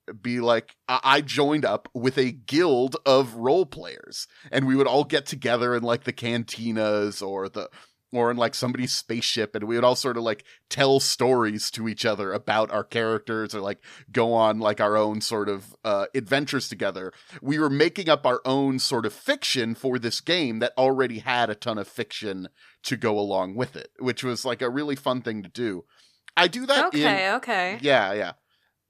be like, I joined up with a guild of role players, and we would all get together in like the cantinas or the or in like somebody's spaceship, and we would all sort of like tell stories to each other about our characters or like go on like our own sort of uh, adventures together. We were making up our own sort of fiction for this game that already had a ton of fiction to go along with it, which was like a really fun thing to do. I do that. Okay. In, okay. Yeah. Yeah.